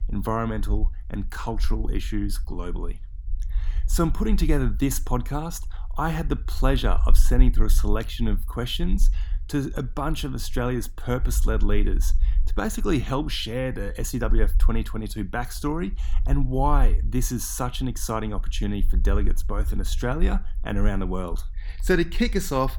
environmental, and cultural issues globally. So, in putting together this podcast, I had the pleasure of sending through a selection of questions. To a bunch of Australia's purpose led leaders to basically help share the SEWF 2022 backstory and why this is such an exciting opportunity for delegates both in Australia and around the world. So, to kick us off,